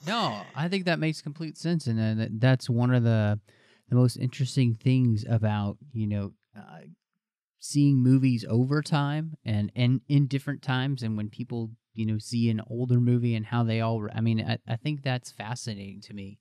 No, I think that makes complete sense. And uh, that's one of the the most interesting things about, you know, uh, seeing movies over time and, and in different times. And when people, you know, see an older movie and how they all, I mean, I, I think that's fascinating to me